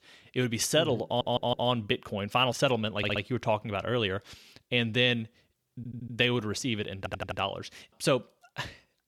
it would be settled mm-hmm. on bitcoin final settlement like you were talking about earlier and then they would receive it in dollars so